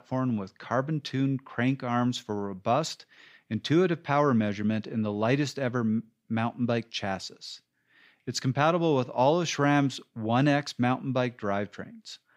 with carbon-tuned crank arms for robust, intuitive power measurement in the lightest ever mountain bike chassis. It's compatible with all of SRAM's 1X mountain bike drivetrains.